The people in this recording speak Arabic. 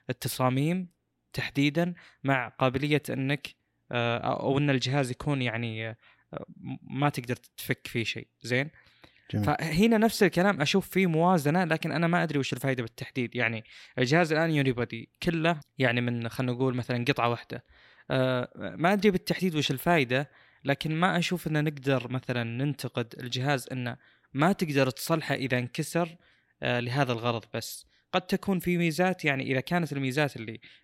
التصاميم تحديدا مع قابليه انك او ان الجهاز يكون يعني ما تقدر تفك فيه شيء زين فهنا نفس الكلام اشوف فيه موازنه لكن انا ما ادري وش الفائده بالتحديد يعني الجهاز الان يوني كله يعني من خلينا نقول مثلا قطعه واحده ما ادري بالتحديد وش الفائده لكن ما اشوف ان نقدر مثلا ننتقد الجهاز انه ما تقدر تصلحه اذا انكسر لهذا الغرض بس قد تكون في ميزات يعني اذا كانت الميزات اللي